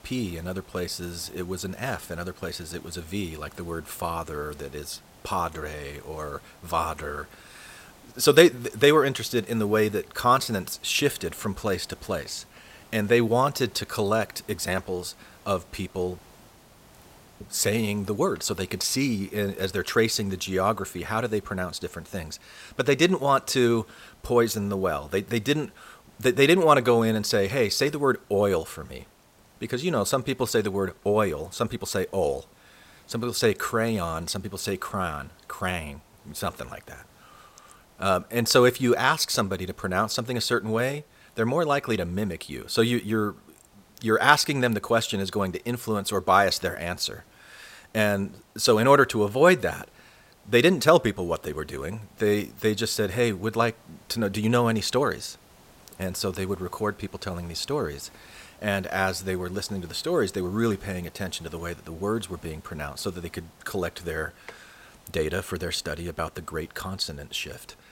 P, in other places it was an f in other places it was a v like the word father that is padre or vader, so they they were interested in the way that consonants shifted from place to place, and they wanted to collect examples of people saying the word so they could see in, as they're tracing the geography how do they pronounce different things, but they didn't want to poison the well they they didn't. They didn't want to go in and say, hey, say the word oil for me. Because, you know, some people say the word oil, some people say oil, some people say crayon, some people say crayon, crane, something like that. Um, and so, if you ask somebody to pronounce something a certain way, they're more likely to mimic you. So, you, you're, you're asking them the question is going to influence or bias their answer. And so, in order to avoid that, they didn't tell people what they were doing, they, they just said, hey, would like to know, do you know any stories? And so they would record people telling these stories, and as they were listening to the stories, they were really paying attention to the way that the words were being pronounced, so that they could collect their data for their study about the Great Consonant Shift.